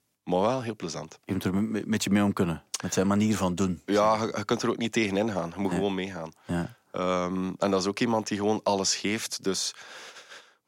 maar wel heel plezant. Je moet er een beetje mee om kunnen, met zijn manier van doen. Ja, je, je kunt er ook niet tegenin gaan, je moet ja. gewoon meegaan. Ja. Um, en dat is ook iemand die gewoon alles geeft, dus...